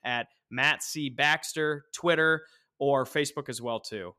at Matt C. Baxter, Twitter or facebook as well too